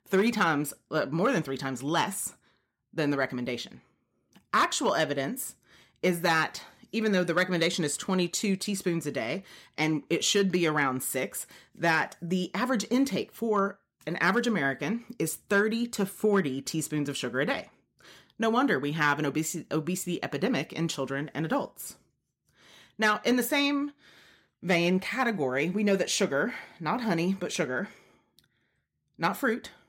three times, uh, more than three times less than the recommendation. Actual evidence is that even though the recommendation is 22 teaspoons a day and it should be around six, that the average intake for an average American is 30 to 40 teaspoons of sugar a day. No wonder we have an obesity epidemic in children and adults. Now, in the same vein category, we know that sugar—not honey, but sugar—not fruit,